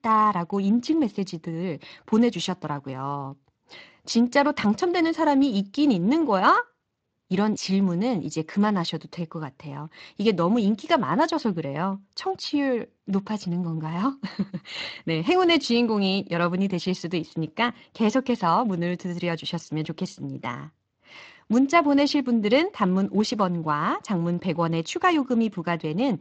인증 메시지들 보내주셨더라고요. 진짜로 당첨되는 사람이 있긴 있는 거야? 이런 질문은 이제 그만하셔도 될것 같아요. 이게 너무 인기가 많아져서 그래요. 청취율 높아지는 건가요? 네. 행운의 주인공이 여러분이 되실 수도 있으니까 계속해서 문을 두드려 주셨으면 좋겠습니다. 문자 보내실 분들은 단문 50원과 장문 100원의 추가 요금이 부과되는